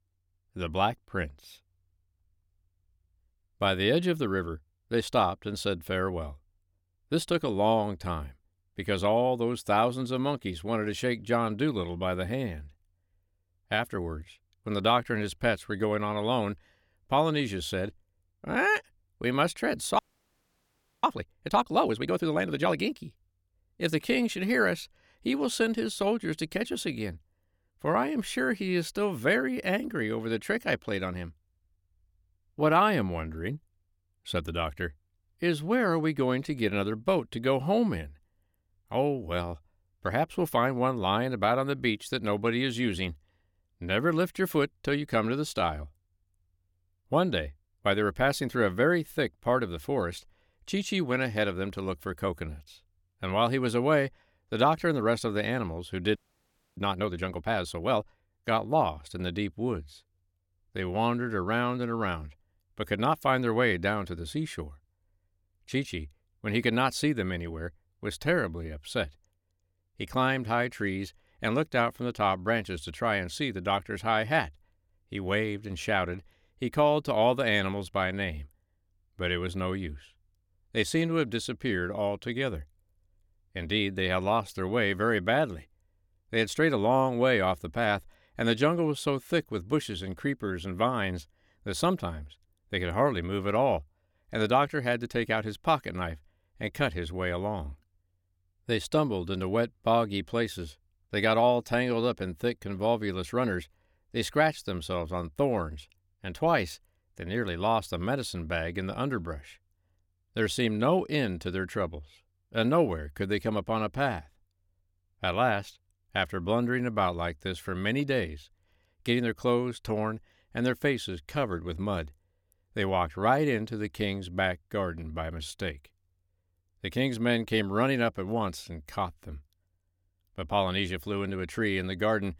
The Black Prince. By the edge of the river, they stopped and said farewell. This took a long time, because all those thousands of monkeys wanted to shake John Dolittle by the hand. Afterwards, when the doctor and his pets were going on alone, Polynesia said, ah, We must tread softly and talk low as we go through the land of the Jolly Ginky. If the king should hear us, he will send his soldiers to catch us again, for I am sure he is still very angry over the trick I played on him. What I am wondering, said the doctor, is where are we going to get another boat to go home in? Oh, well, perhaps we'll find one lying about on the beach that nobody is using. Never lift your foot till you come to the stile. One day, while they were passing through a very thick part of the forest, Chee Chee went ahead of them to look for coconuts, and while he was away, the doctor and the rest of the animals, who did not know the jungle paths so well, got lost in the deep woods. They wandered around and around, but could not find their way down to the seashore. Chee Chee, when he could not see them anywhere, was terribly upset. He climbed high trees and looked out from the top branches to try and see the Doctor's high hat; he waved and shouted, he called to all the animals by name; but it was no use; they seemed to have disappeared altogether; indeed, they had lost their way very badly; they had strayed a long way off the path, and the jungle was so thick with bushes and creepers and vines that sometimes they could hardly move at all and the doctor had to take out his pocket knife and cut his way along. They stumbled into wet, boggy places, they got all tangled up in thick convolvulus runners, they scratched themselves on thorns, and twice they nearly lost a medicine bag in the underbrush. There seemed no end to their troubles, and nowhere could they come upon a path. At last, after blundering about like this for many days, getting their clothes torn and their faces covered with mud, they walked right into the king's back garden by mistake. The king's men came running up at once and caught them. But the Polynesia flew into a tree in the garden